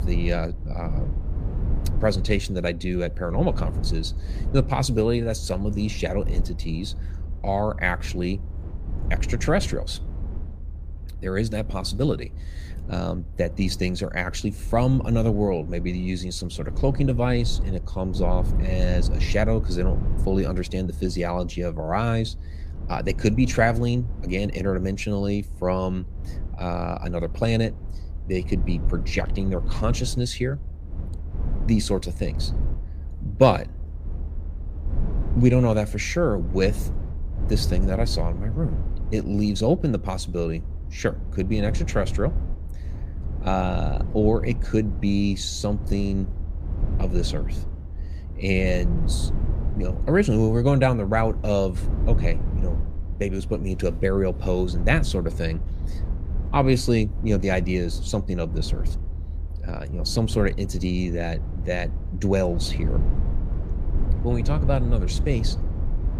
the uh, uh, presentation that I do at paranormal conferences you know, the possibility that some of these shadow entities are actually extraterrestrials. There is that possibility um, that these things are actually from another world. Maybe they're using some sort of cloaking device and it comes off as a shadow because they don't fully understand the physiology of our eyes. Uh, they could be traveling again, interdimensionally from uh, another planet. They could be projecting their consciousness here, these sorts of things. But we don't know that for sure with this thing that I saw in my room. It leaves open the possibility. Sure, could be an extraterrestrial, uh, or it could be something of this Earth. And you know, originally when we we're going down the route of okay, you know, baby was putting me into a burial pose and that sort of thing. Obviously, you know, the idea is something of this Earth. Uh, you know, some sort of entity that that dwells here. But when we talk about another space,